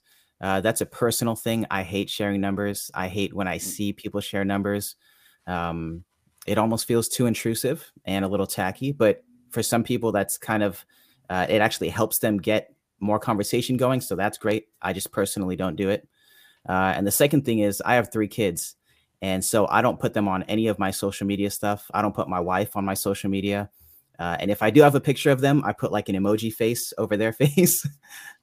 uh, that's a personal thing i hate sharing numbers i hate when i see people share numbers um, it almost feels too intrusive and a little tacky but for some people that's kind of uh, it actually helps them get more conversation going. So that's great. I just personally don't do it. Uh, and the second thing is, I have three kids. And so I don't put them on any of my social media stuff. I don't put my wife on my social media. Uh, and if I do have a picture of them, I put like an emoji face over their face uh,